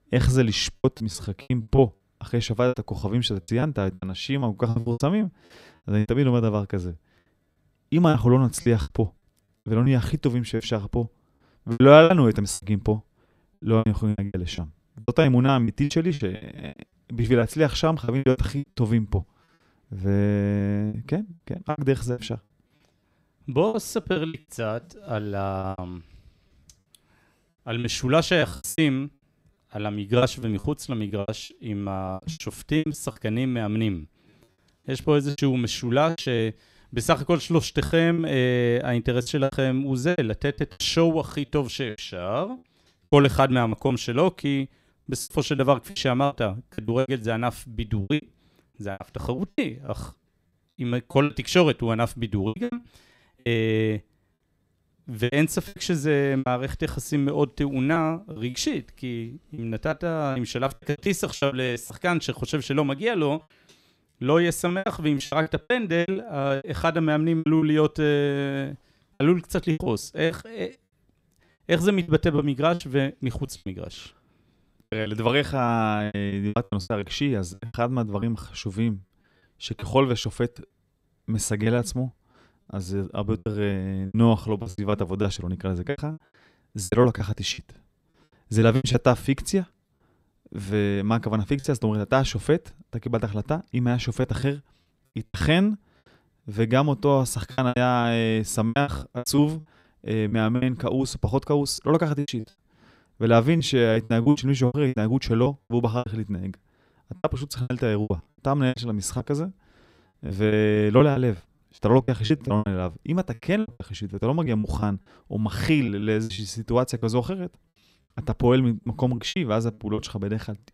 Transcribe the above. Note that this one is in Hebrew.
איך זה לשפוט משחקים פה, אחרי שוות את הכוכבים שאתה ציינת, את האנשים הכל כך מפורסמים, אז אני תמיד אומר דבר כזה. אם אנחנו לא נצליח פה, ולא נהיה הכי טובים שאפשר פה, ולא היה לנו את המשחקים פה, לא היינו יכולים להגיע לשם. וזאת האמונה האמיתית שלי, שבשביל להצליח שם חייבים להיות הכי טובים פה. וכן, כן, רק דרך זה אפשר. בוא ספר לי קצת על, ה... על משולש היחסים, על המגרש ומחוץ למגרש, עם השופטים, שחקנים, מאמנים. יש פה איזשהו משולש שבסך הכל שלושתכם, אה, האינטרס שלכם הוא זה, לתת את השואו הכי טוב שאפשר. כל אחד מהמקום שלו, כי בסופו של דבר, כפי שאמרת, כדורגל זה ענף בידורי, זה ענף תחרותי, אך עם כל התקשורת הוא ענף בידורי גם, אה, ואין ספק שזה מערכת יחסים מאוד תאונה רגשית, כי אם נתת, אם שלפת כרטיס עכשיו לשחקן שחושב שלא מגיע לו, לא יהיה שמח, ואם שרקת פנדל, אחד המאמנים עלול להיות, אה, עלול קצת לכעוס. איך? אה, איך זה מתבטא במגרש ומחוץ למגרש? תראה, לדבריך, דיברת בנושא הרגשי, אז אחד מהדברים החשובים שככל ושופט מסגל לעצמו, אז זה הרבה יותר נוח לו לא בסביבת עבודה שלו, נקרא לזה ככה, זה לא לקחת אישית. זה להבין שאתה פיקציה, ומה הכוונה פיקציה? זאת אומרת, אתה שופט, אתה קיבלת החלטה, אם היה שופט אחר, ייתכן, וגם אותו השחקן היה שמח, עצוב. מאמן, כעוס או פחות כעוס, לא לקחת אישית. ולהבין שההתנהגות של מישהו אחר היא התנהגות שלו, והוא בחר איך להתנהג. אתה פשוט צריך לנהל את האירוע. אתה המנהל של המשחק הזה, ולא להיעלב. כשאתה לא לוקח אישית, אתה לא נהלב. אם אתה כן לוקח אישית, ואתה לא מגיע מוכן או מכיל לאיזושהי סיטואציה כזו או אחרת, אתה פועל ממקום רגשי, ואז הפעולות שלך בדרך כלל